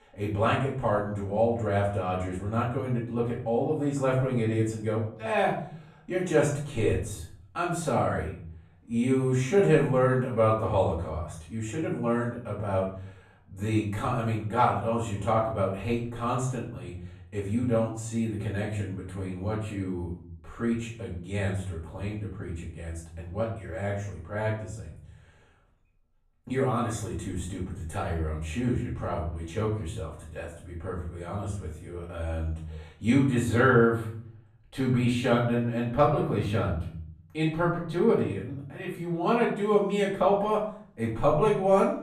a blanket pardon to all draft Dodgers. We're not going to look at all of these left wing idiots and go, eh, you're just kids. I'm sorry you should have learned about the holocaust you should have learned about the i mean god as you talk about hate constantly if you don't see the connection between what you preach against or claim to preach against and what you're actually practicing. you're honestly too stupid to tie your own shoes you'd probably choke yourself to death to be perfectly honest with you and you deserve to be shunned and, and publicly shunned. In perpetuity. And if you want to do a mia culpa, a public one,